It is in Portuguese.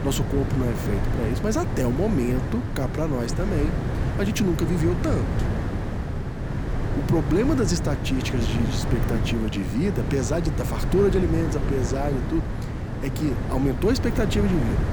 nosso corpo não é feito para isso, mas até o momento, cá para nós também, a gente nunca viveu tanto. O problema das estatísticas de, de expectativa de vida, apesar de, da fartura de alimentos, apesar de tudo, é que aumentou a expectativa de vida.